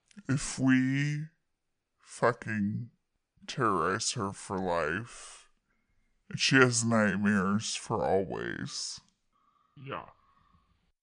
if we fucking terrorize her for life she has nightmares for always. Yeah.